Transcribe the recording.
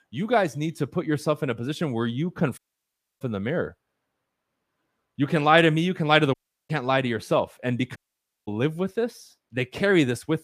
you guys need to put yourself in a position where you confront yourself in the mirror you can lie to me you can lie to the can't lie to yourself and because live with this they carry this